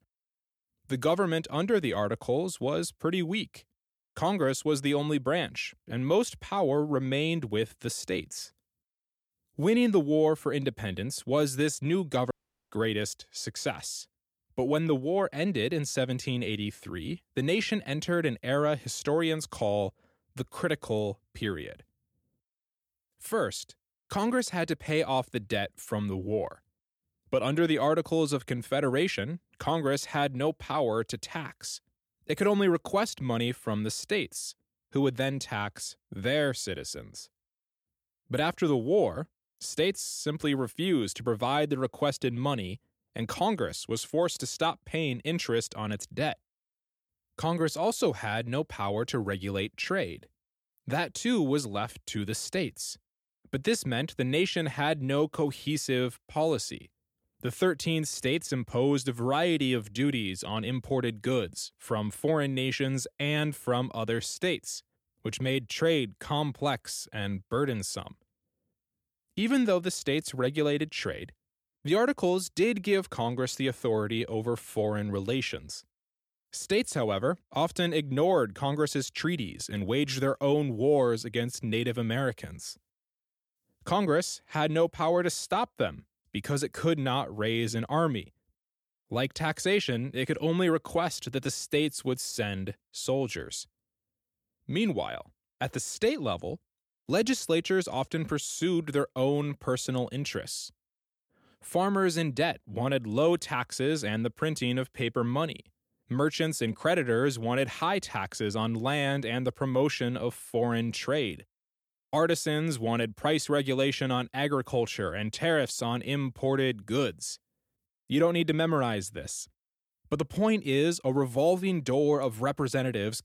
The government under the Articles was pretty weak. Congress was the only branch, and most power remained with the states. Winning the war for independence was this new government's greatest success. But when the war ended in 1783, the nation entered an era historians call the Critical Period. First, Congress had to pay off the debt from the war. But under the Articles of Confederation, Congress had no power to tax. They could only request money from the states, who would then tax their citizens. But after the war, states simply refused to provide the requested money, and Congress was forced to stop paying interest on its debt. Congress also had no power to regulate trade. That, too, was left to the states. But this meant the nation had no cohesive policy. The 13 states imposed a variety of duties on imported goods from foreign nations and from other states, which made trade complex and burdensome. Even though the states regulated trade, the articles did give Congress the authority over foreign relations. States, however, often ignored Congress's treaties and waged their own wars against Native Americans. Congress had no power to stop them. Because it could not raise an army. Like taxation, it could only request that the states would send soldiers. Meanwhile, at the state level, legislatures often pursued their own personal interests. Farmers in debt wanted low taxes and the printing of paper money, merchants and creditors wanted high taxes on land and the promotion of foreign trade. Artisans wanted price regulation on agriculture and tariffs on imported goods. You don't need to memorize this. But the point is, a revolving door of representatives